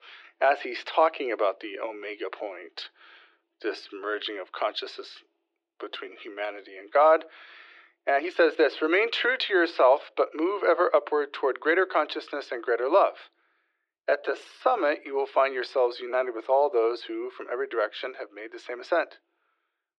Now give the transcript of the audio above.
As he's talking about the Omega point, this merging of consciousness between humanity and God. And he says this remain true to yourself, but move ever upward toward greater consciousness and greater love. At the summit, you will find yourselves united with all those who, from every direction, have made the same ascent.